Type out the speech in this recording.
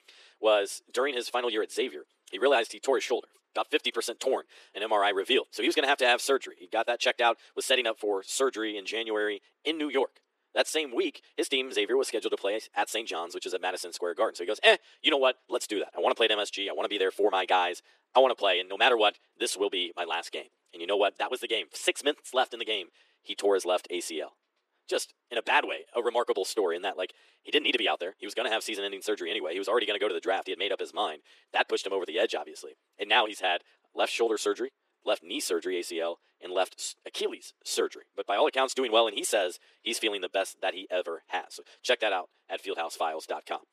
was during his final year at Xavier, he realized he tore his shoulder. About 50% torn, an MRI revealed. So he was going to have to have surgery. He got that checked out, was setting up for surgery in January in New York. That same week, his team, Xavier, was scheduled to play at St. John's, which is at Madison Square Garden. So he goes, eh, you know what? Let's do that. I want to play at MSG. I want to be there for my guys. I want to play. And no matter what, this will be my last game. And you know what? That was the game. Six minutes left in the game. He tore his left ACL. Just in a bad way, a remarkable story in that, like, he didn't need to be out there. He was going to have season ending surgery anyway. He was already going to go to the draft. He had made up his mind. That pushed him over the edge, obviously. And now he's had left shoulder surgery, left knee surgery, ACL, and left Achilles surgery. But by all accounts, doing well. And he says he's feeling the best that he ever has. So check that out at fieldhousefiles.com all